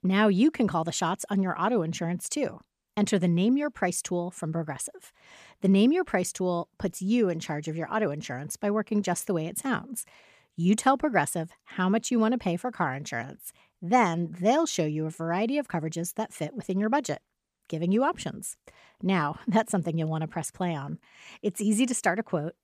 Now you can call the shots on your auto insurance too. Enter the Name Your Price tool from Progressive. The Name Your Price tool puts you in charge of your auto insurance by working just the way it sounds. You tell Progressive how much you want to pay for car insurance, then they'll show you a variety of coverages that fit within your budget. Giving you options. Now, that's something you'll want to press play on. It's easy to start a quote,